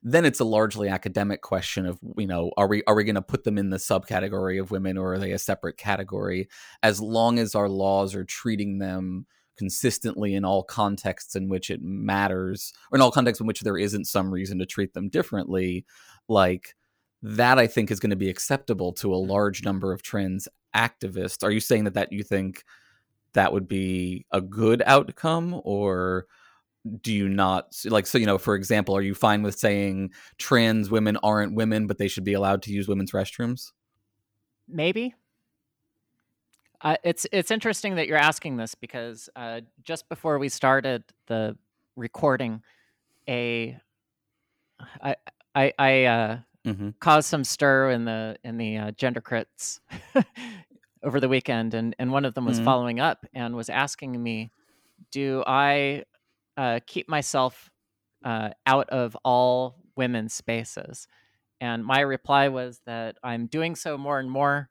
then it's a largely academic question of you know are we are we going to put them in the subcategory of women, or are they a separate category as long as our laws are treating them consistently in all contexts in which it matters or in all contexts in which there isn't some reason to treat them differently, like that I think is going to be acceptable to a large number of trans activists. Are you saying that that you think? That would be a good outcome, or do you not like? So, you know, for example, are you fine with saying trans women aren't women, but they should be allowed to use women's restrooms? Maybe uh, it's it's interesting that you're asking this because uh, just before we started the recording, a, I, I, I, uh mm-hmm. caused some stir in the in the uh, gender crits. over the weekend and, and one of them was mm-hmm. following up and was asking me do i uh, keep myself uh, out of all women's spaces and my reply was that i'm doing so more and more